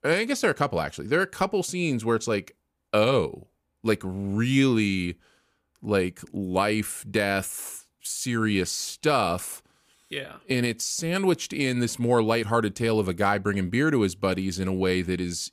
I guess there are a couple actually. There are a couple scenes where it's like, oh, like really, like life, death, serious stuff, yeah. And it's sandwiched in this more lighthearted tale of a guy bringing beer to his buddies in a way that is